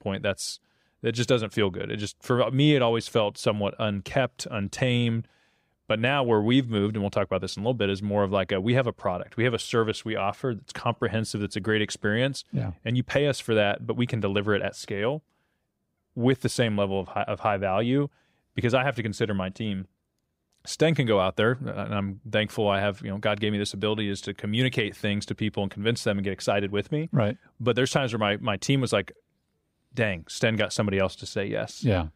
that's that just doesn't feel good. It just for me, it always felt somewhat unkept, untamed. But now, where we've moved, and we'll talk about this in a little bit, is more of like a we have a product, we have a service we offer that's comprehensive, that's a great experience, yeah. and you pay us for that. But we can deliver it at scale with the same level of high, of high value because I have to consider my team. Sten can go out there and I'm thankful I have, you know, God gave me this ability is to communicate things to people and convince them and get excited with me. Right. But there's times where my my team was like, "Dang, Sten got somebody else to say yes." Yeah.